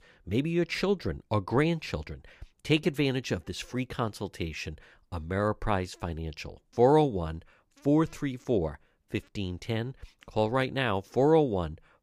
maybe your children or grandchildren, take advantage of this free consultation, AmeriPrize Financial. 401-434-1510. Call right now four oh one.